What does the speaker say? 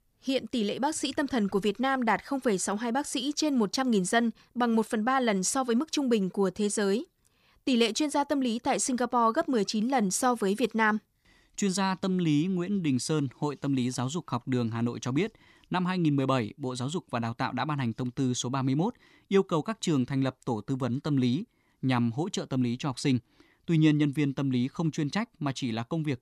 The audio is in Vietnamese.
Hiện tỷ lệ bác sĩ tâm thần của Việt Nam đạt 0,62 bác sĩ trên 100.000 dân, bằng 1 phần 3 lần so với mức trung bình của thế giới. Tỷ lệ chuyên gia tâm lý tại Singapore gấp 19 lần so với Việt Nam. Chuyên gia tâm lý Nguyễn Đình Sơn, Hội Tâm lý Giáo dục Học đường Hà Nội cho biết, năm 2017, Bộ Giáo dục và Đào tạo đã ban hành thông tư số 31 yêu cầu các trường thành lập tổ tư vấn tâm lý nhằm hỗ trợ tâm lý cho học sinh. Tuy nhiên, nhân viên tâm lý không chuyên trách mà chỉ là công việc